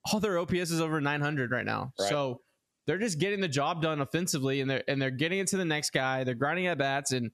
all their OPS is over nine hundred right now. Right. So. They're just getting the job done offensively and they're and they're getting into the next guy. They're grinding at bats. And